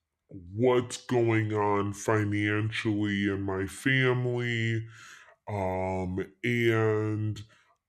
what's going on financially in my family, um, and